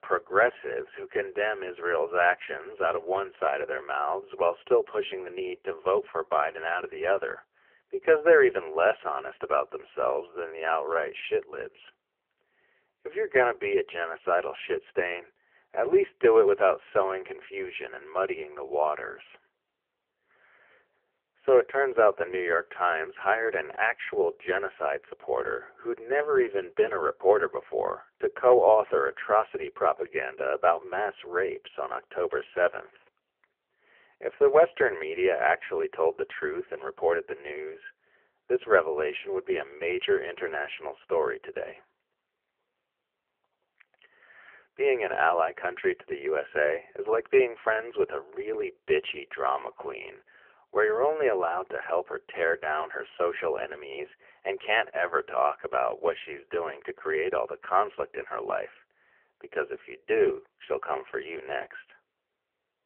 progressives who condemn Israel's actions out of one side of their mouths while still pushing the need to vote for Biden out of the other, because they're even less honest about themselves than the outright shitlibs. If you're going to be a genocidal shitstain, at least do it without sowing confusion and muddying the waters. So it turns out the New York Times hired an actual genocide supporter who'd never even been a reporter before to co author atrocity propaganda about mass rapes on October 7th. If the Western media actually told the truth and reported the news, this revelation would be a major international story today. Being an ally country to the USA is like being friends with a really bitchy drama queen. Where you're only allowed to help her tear down her social enemies and can't ever talk about what she's doing to create all the conflict in her life, because if you do, she'll come for you next.